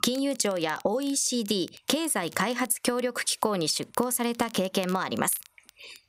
金融庁や OECD 経済開発協力機構に出向された経験もあります